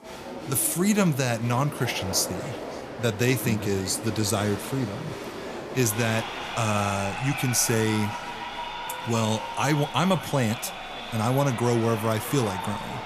the freedom that non Christians see, that they think mm-hmm. is the desired freedom, is that uh, you can say, "Well, I w- I'm a plant, and I want to grow wherever I feel like growing."